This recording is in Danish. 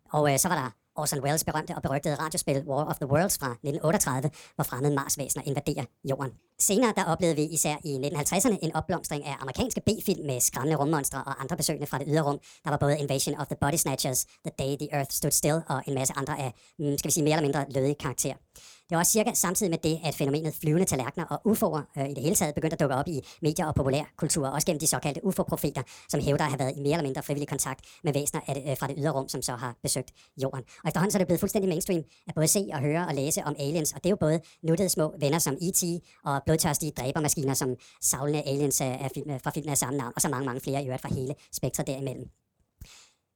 Og så var der Orson Wells berømte og berygtede radiospil War of the Worlds fra 1938, hvor fremmede marsvæsener invaderer jorden. Senere der oplevede vi især i 1950'erne en opblomstring af amerikanske B-film med skræmmende rummonstre og andre besøgende fra det ydre rum. Der var både Invasion of the Body Snatchers, The Day the Earth Stood Still og en masse andre af, skal vi sige, mere eller mindre løde karakterer. Det var også cirka samtidig med det, at fænomenet flyvende tallerkener og ufoer øh, i det hele taget begyndte at dukke op i medier og populær kultur, også gennem de såkaldte ufoprofeter, som hævder at have været i mere eller mindre frivillig kontakt med væsner øh, fra det ydre rum, som så har besøgt jorden. Og efterhånden så er det blevet fuldstændig mainstream at både se og høre og læse om aliens, og det er jo både nuttede små venner som E.T og blodtørstige dræbermaskiner, som savlende Aliens af film, fra filmen af samme navn, og så mange, mange flere i øvrigt fra hele spektret derimellem.